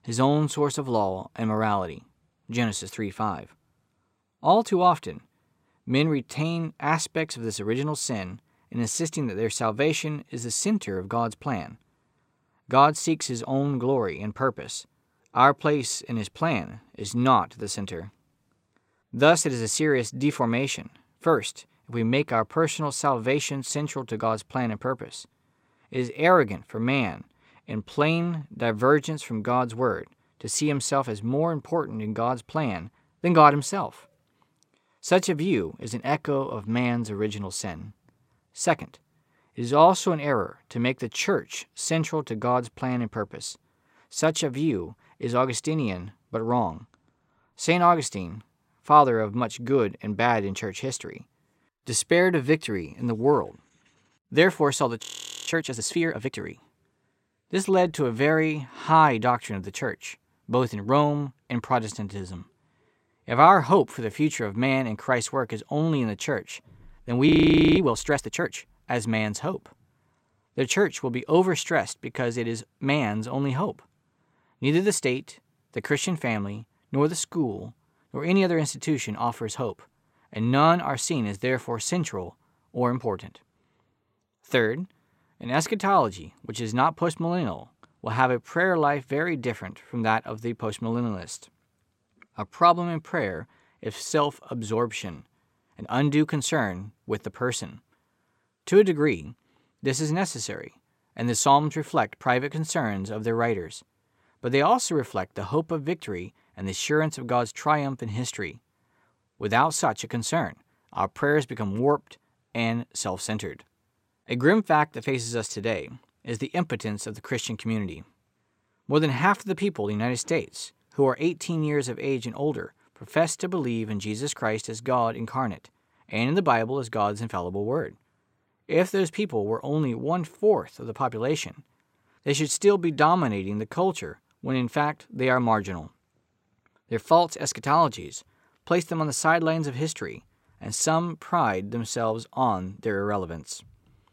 his own source of law and morality. Genesis 3 5. All too often, men retain aspects of this original sin in insisting that their salvation is the center of God's plan. God seeks his own glory and purpose. Our place in his plan is not the center. Thus, it is a serious deformation, first, if we make our personal salvation central to God's plan and purpose. It is arrogant for man in plain divergence from god's word, to see himself as more important in god's plan than god himself. such a view is an echo of man's original sin. second, it is also an error to make the church central to god's plan and purpose. such a view is augustinian but wrong. st. augustine, father of much good and bad in church history, despaired of victory in the world. therefore saw the church as the sphere of victory. This led to a very high doctrine of the Church, both in Rome and Protestantism. If our hope for the future of man and Christ's work is only in the Church, then we will stress the Church as man's hope. The Church will be overstressed because it is man's only hope. Neither the state, the Christian family, nor the school, nor any other institution offers hope, and none are seen as therefore central or important. Third, an eschatology which is not postmillennial will have a prayer life very different from that of the postmillennialist. A problem in prayer is self absorption, an undue concern with the person. To a degree, this is necessary, and the Psalms reflect private concerns of their writers, but they also reflect the hope of victory and the assurance of God's triumph in history. Without such a concern, our prayers become warped and self centered. A grim fact that faces us today is the impotence of the Christian community. More than half of the people in the United States who are 18 years of age and older profess to believe in Jesus Christ as God incarnate and in the Bible as God's infallible word. If those people were only one fourth of the population, they should still be dominating the culture when in fact they are marginal. Their false eschatologies place them on the sidelines of history, and some pride themselves on their irrelevance.